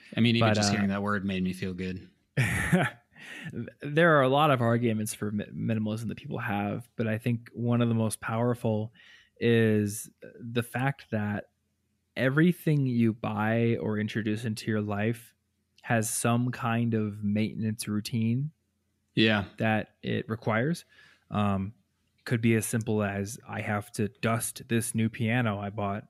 I mean even but, just uh, hearing that word made me feel good. There are a lot of arguments for minimalism that people have, but I think one of the most powerful is the fact that everything you buy or introduce into your life has some kind of maintenance routine yeah. that it requires. Um, could be as simple as I have to dust this new piano I bought